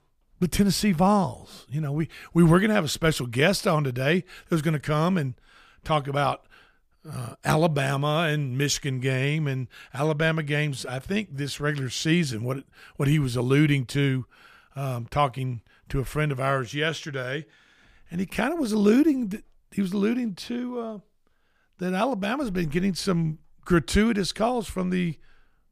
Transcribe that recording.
the Tennessee Vols. You know, we, we were going to have a special guest on today that's going to come and talk about uh, Alabama and Michigan game and Alabama games, I think, this regular season. What, what he was alluding to, um, talking – to a friend of ours yesterday, and he kind of was alluding, that, he was alluding to uh, that Alabama's been getting some gratuitous calls from the